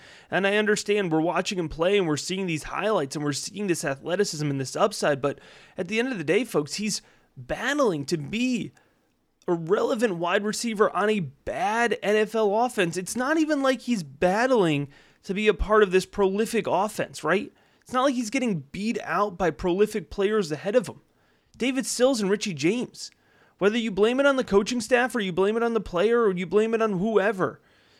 and I understand we're watching him play and we're seeing these highlights and we're seeing this athleticism and this upside. But at the end of the day, folks, he's battling to be a relevant wide receiver on a bad NFL offense. It's not even like he's battling to be a part of this prolific offense, right? It's not like he's getting beat out by prolific players ahead of him, David Sills and Richie James. Whether you blame it on the coaching staff or you blame it on the player or you blame it on whoever,